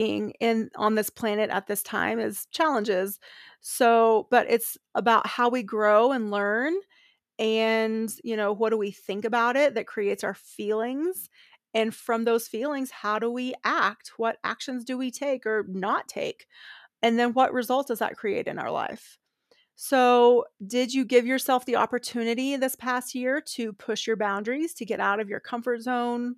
in on this planet at this time is challenges. So, but it's about how we grow and learn and, you know, what do we think about it that creates our feelings and from those feelings how do we act? What actions do we take or not take? And then, what result does that create in our life? So, did you give yourself the opportunity this past year to push your boundaries, to get out of your comfort zone?